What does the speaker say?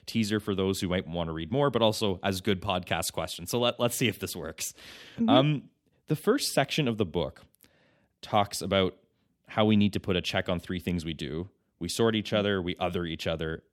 teaser for those who might want to read more, but also as good podcast questions. So let us see if this works. Mm-hmm. Um, the first section of the book talks about how we need to put a check on three things we do: we sort each other, we other each other,